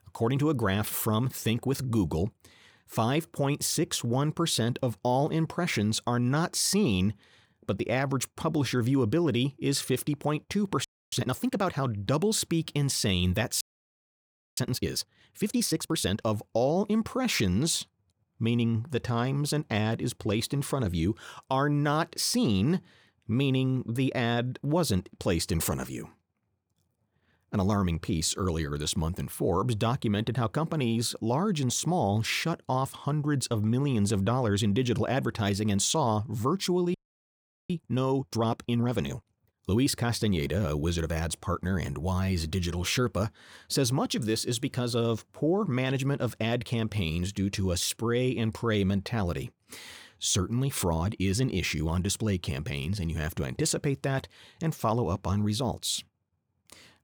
according to a graph from think with google 5.61% of all impressions are not seen but the average publisher viewability is 50.2% now think about how double speak insane that sentence is 56% of all impressions meaning the times an ad is placed in front of you are not seen meaning the ad wasn't placed in front of you an alarming piece earlier this month in Forbes documented how companies, large and small, shut off hundreds of millions of dollars in digital advertising and saw virtually no drop in revenue. Luis Castañeda, a Wizard of Ads partner and wise digital Sherpa, says much of this is because of poor management of ad campaigns due to a spray and pray mentality. Certainly, fraud is an issue on display campaigns, and you have to anticipate that and follow up on results.